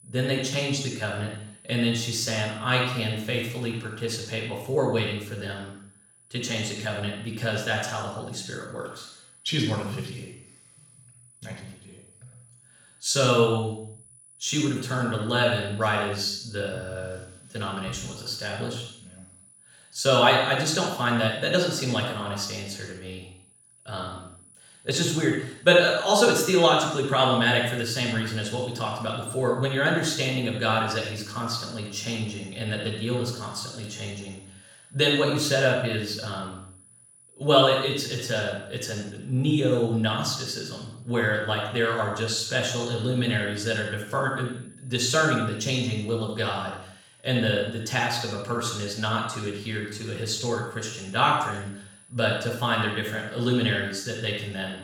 then they changed the covenant, and then she's saying, I can faithfully participate before waiting for them to change the covenant because that's how the Holy Spirit works. She was born in 58, 1958. So she would have turned 11 right as the denomination was established. Yeah. So I, I just don't find that... That doesn't seem like an honest answer to me, um, it's just weird but uh, also it's theologically problematic for the same reason as what we talked about before when your understanding of god is that he's constantly changing and that the deal is constantly changing then what you set up is um, well it, it's, it's, a, it's a neo-gnosticism where like there are just special illuminaries that are differ- discerning the changing will of god and the, the task of a person is not to adhere to a historic christian doctrine but to find their different luminaries that they can then